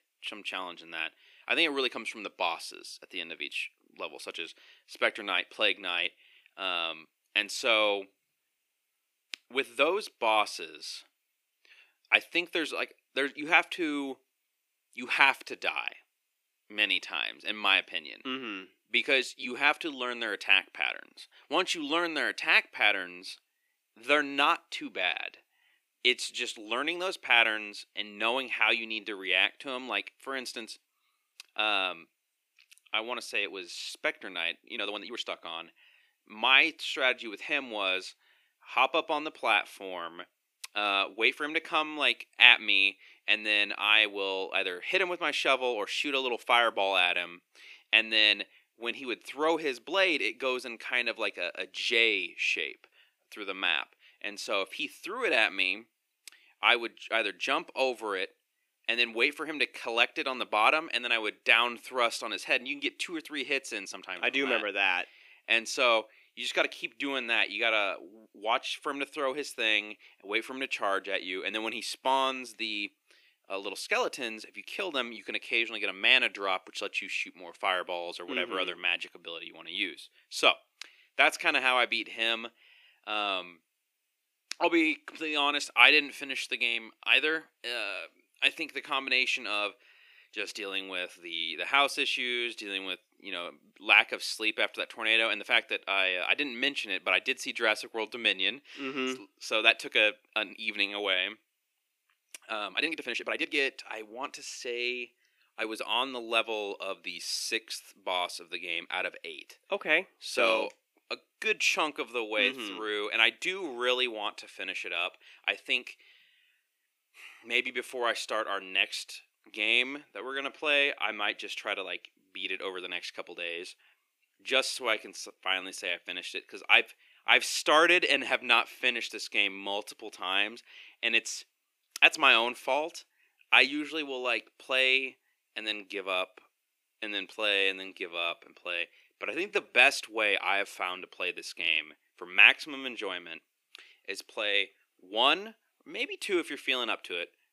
some challenge in that i think it really comes from the bosses at the end of each Level such as Spectre Knight, Plague Knight. Um, and so with those bosses, I think there's like, there, you have to, you have to die many times, in my opinion, mm-hmm. because you have to learn their attack patterns. Once you learn their attack patterns, they're not too bad. It's just learning those patterns and knowing how you need to react to them. Like, for instance, um, i want to say it was spectre knight you know the one that you were stuck on my strategy with him was hop up on the platform uh, wait for him to come like at me and then i will either hit him with my shovel or shoot a little fireball at him and then when he would throw his blade it goes in kind of like a, a j shape through the map and so if he threw it at me i would either jump over it and then wait for him to collect it on the bottom. And then I would down thrust on his head. And you can get two or three hits in sometimes. I do that. remember that. And so you just got to keep doing that. You got to watch for him to throw his thing and wait for him to charge at you. And then when he spawns the uh, little skeletons, if you kill them, you can occasionally get a mana drop, which lets you shoot more fireballs or whatever mm-hmm. other magic ability you want to use. So that's kind of how I beat him. Um, I'll be completely honest, I didn't finish the game either. Uh, I think the combination of just dealing with the, the house issues, dealing with you know lack of sleep after that tornado, and the fact that I uh, I didn't mention it, but I did see Jurassic World Dominion, mm-hmm. so, so that took a an evening away. Um, I didn't get to finish it, but I did get. I want to say I was on the level of the sixth boss of the game out of eight. Okay, so mm-hmm. a good chunk of the way mm-hmm. through, and I do really want to finish it up. I think maybe before i start our next game that we're going to play i might just try to like beat it over the next couple days just so i can finally say i finished it cuz i've i've started and have not finished this game multiple times and it's that's my own fault i usually will like play and then give up and then play and then give up and play but i think the best way i have found to play this game for maximum enjoyment is play one maybe two if you're feeling up to it